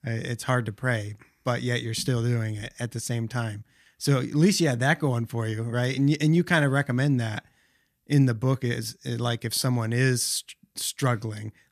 it's hard to pray, but yet you're still doing it at the same time. So at least you had that going for you, right? And you, and you kind of recommend that in the book is, is like if someone is struggling